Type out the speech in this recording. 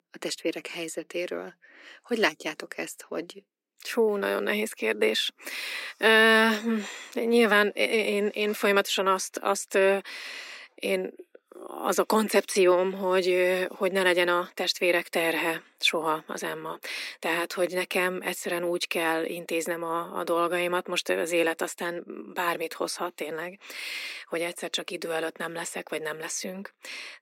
a testvérek helyzetéről. Hogy látjátok ezt? Hogy, Hú, nagyon nehéz kérdés. Uh, nyilván én, én folyamatosan azt, azt én az a koncepcióm, hogy hogy ne legyen a testvérek terhe soha az emma. Tehát, hogy nekem egyszerűen úgy kell intéznem a, a dolgaimat, most az élet aztán bármit hozhat tényleg, hogy egyszer csak idő előtt nem leszek, vagy nem leszünk.